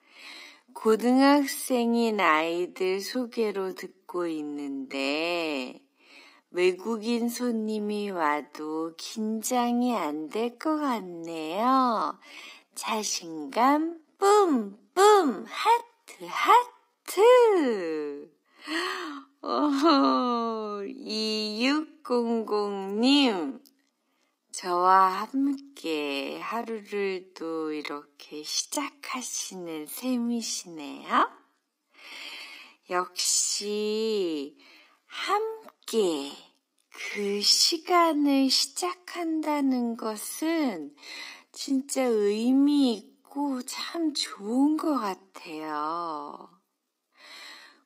고등학생인 아이들 소개로 듣고 있는데 외국인 손님이 와도 긴장이 안될것 같네요. 자신감 뿜뿜 하트 하트. 어허, 2600님. 저와 함께 하루를 또 이렇게 시작하시는 셈이시네요. 역시 함께 그 시간을 시작한다는 것은 진짜 의미 있고 참 좋은 것 같아요.